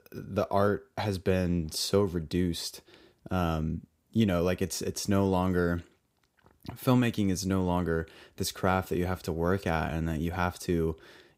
the art has been so reduced um, you know like it's it's no longer filmmaking is no longer this craft that you have to work at and that you have to